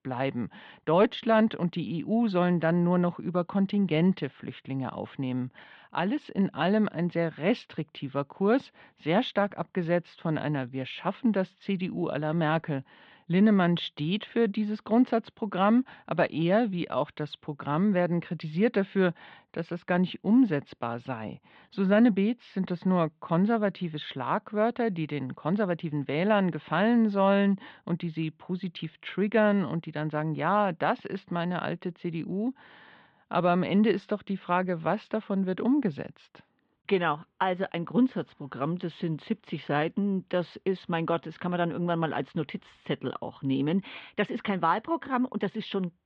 bleiben. Deutschland und die EU sollen dann nur noch über Kontingente Flüchtlinge aufnehmen. Alles in allem ein sehr restriktiver Kurs, sehr stark abgesetzt von einer Wir schaffen das CDU aller Merkel. Linnemann steht für dieses Grundsatzprogramm, aber er wie auch das Programm werden kritisiert dafür, dass das gar nicht umsetzbar sei. Susanne Beetz sind das nur konservative Schlagwörter, die den konservativen Wählern gefallen sollen und die sie positiv triggern und die dann sagen, ja, das ist meine alte CDU. Aber am Ende ist doch die Frage, was davon wird umgesetzt? Genau. Also ein Grundsatzprogramm, das sind 70 Seiten, das ist, mein Gott, das kann man dann irgendwann mal als Notizzettel auch nehmen. Das ist kein Wahlprogramm und das ist schon